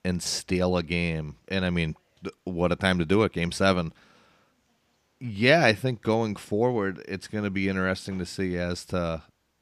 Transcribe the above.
and steal a game. And I mean, th- what a time to do it, game seven. Yeah, I think going forward, it's going to be interesting to see as to